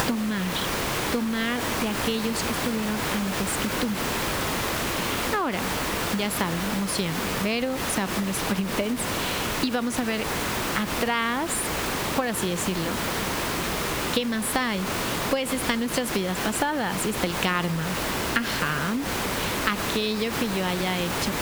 tomar, tomar de aquellos que estuvieron antes que tú. Ahora, ya saben, como siempre, pero se va a poner súper intenso. Y vamos a ver atrás, por así decirlo, ¿qué más hay? Pues están nuestras vidas pasadas y está el karma. Ajá, aquello que yo haya hecho